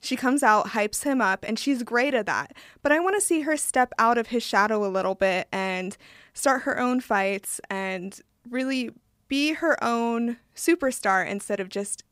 She comes out, hypes him up, and she's great at that. But I want to see her step out of his shadow a little bit and start her own fights and really be her own superstar instead of just